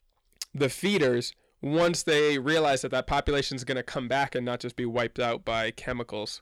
um the feeders once they realize that that population is going to come back and not just be wiped out by chemicals